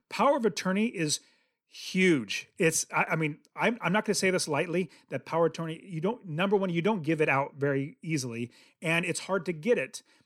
power of attorney is huge it's i, I mean i'm, I'm not going to say this lightly that power of attorney you don't number one you don't give it out very easily and it's hard to get it